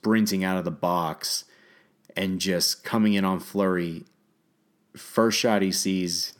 out of the box and just coming in on Flurry first shot he sees